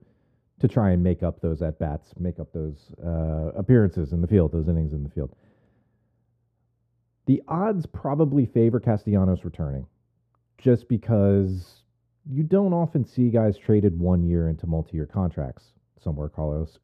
to try and make up those at bats, make up those uh, appearances in the field, those innings in the field. The odds probably favor Castellanos returning just because you don't often see guys traded one year into multi-year contracts somewhere. Carlos,